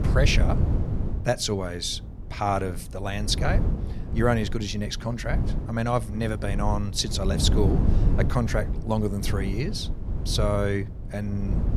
pressure. That's always part of the landscape. You're only as good as your next contract. I mean, I've never been on since I left school a contract longer than three years. So and